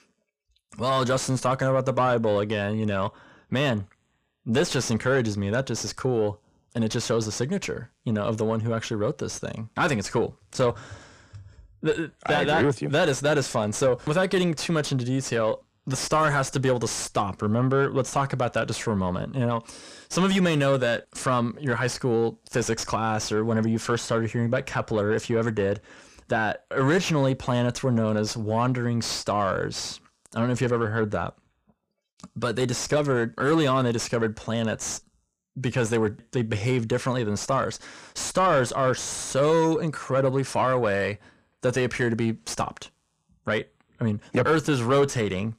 well, Justin's talking about the Bible again, you know. Man, this just encourages me. That just is cool. And it just shows the signature, you know, of the one who actually wrote this thing. I think it's cool. So th- th- that, I agree that, with you. that is that is fun. So without getting too much into detail, the star has to be able to stop. Remember? Let's talk about that just for a moment. You know, some of you may know that from your high school physics class or whenever you first started hearing about Kepler, if you ever did, that originally planets were known as wandering stars i don't know if you've ever heard that but they discovered early on they discovered planets because they were they behaved differently than stars stars are so incredibly far away that they appear to be stopped right i mean the yep. earth is rotating